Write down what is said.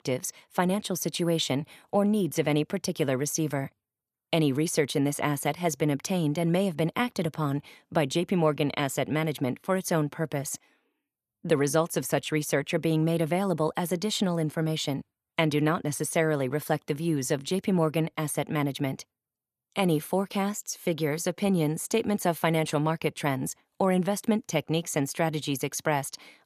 financial situation or needs of any particular receiver. Any research in this asset has been obtained and may have been acted upon by J.P. Morgan Asset Management for its own purpose. The results of such research are being made available as additional information and do not necessarily reflect the views of J.P. Morgan Asset Management. Any forecasts, figures, opinions, statements of financial market trends or investment techniques and strategies expressed